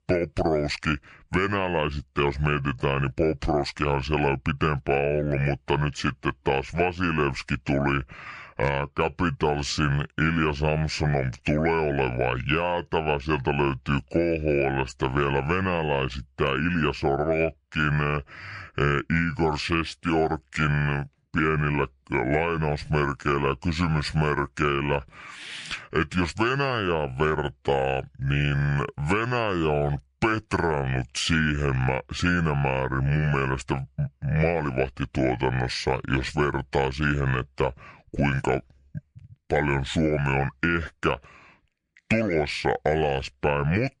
Poprowski, venäläiset, jos mietitään, niin Poprowskihan siellä on jo ollut, mutta nyt sitten taas Vasilevski tuli, Capitalsin Ilja Samsonov tulee olemaan jäätävä, sieltä löytyy KHListä vielä venäläiset, tämä Ilja Sorokkin, ä, Igor Sestiorkin pienillä lainausmerkeillä ja kysymysmerkeillä, että jos Venäjää vertaa, niin Venäjä on petrannut siihen mä, siinä määrin mun mielestä tuotannossa, jos vertaa siihen, että kuinka paljon Suomi on ehkä tulossa alaspäin.